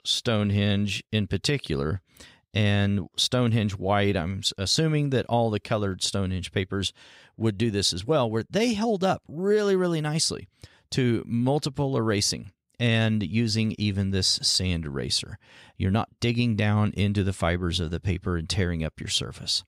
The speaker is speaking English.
Stonehenge in particular and Stonehenge white, I'm assuming that all the colored Stonehenge papers would do this as well, where they hold up really, really nicely to multiple erasing. And using even this sand eraser. You're not digging down into the fibers of the paper and tearing up your surface.